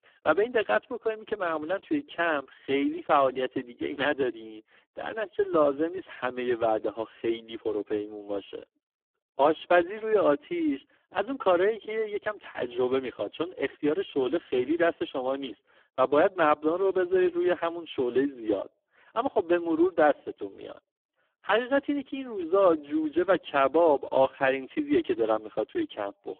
و به این دقت بکنیم که معمولا توی کمپ خیلی فعالیت دیگه ای نداریم در نتیجه لازم نیست همه وعده ها خیلی پروپیمون باشه آشپزی روی آتیش از اون کارهایی که یکم تجربه میخواد چون اختیار شعله خیلی دست شما نیست و باید مبنا رو بذاری روی همون شعله زیاد اما خب به مرور دستتون میاد حقیقت اینه که این روزا جوجه و کباب آخرین چیزیه که دلم میخواد توی کمپ